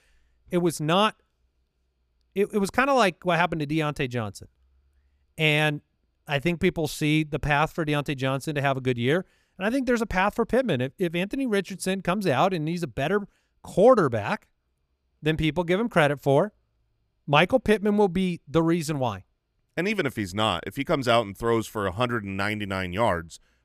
it was not, it, it was kind of like what happened to Deontay Johnson. And I think people see the path for Deontay Johnson to have a good year. And I think there's a path for Pittman. If, if Anthony Richardson comes out and he's a better quarterback than people give him credit for, Michael Pittman will be the reason why. And even if he's not, if he comes out and throws for 199 yards,